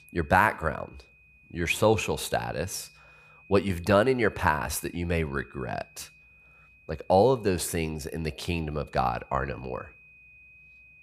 your background, your social status, what you've done in your past that you may regret. Like all of those things in the kingdom of God are no more.